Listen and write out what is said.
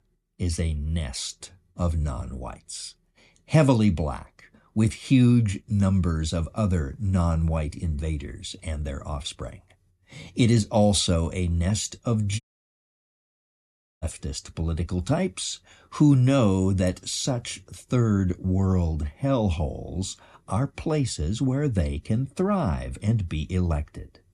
is a nest of non-whites, heavily black. With huge numbers of other non-white invaders and their offspring. It is also a nest of Jews leftist political types who know that such third world hellholes are places where they can thrive and be elected.